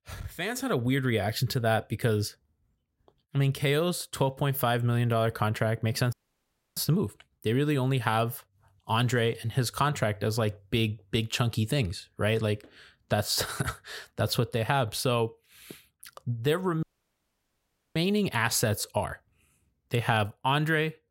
fans had a weird reaction to that because, I mean, KO's $12.5 million contract makes sense to move. They really only have Andre and his contract as like big, big chunky things, right? Like that's that's what they have. So their remaining assets are they have